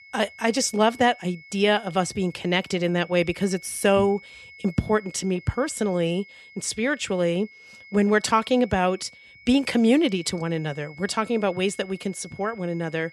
I just love that idea of us being connected in that way because it's so important to me personally and spiritually when we're talking about being community to one another. We're talking about ways that we can support one another.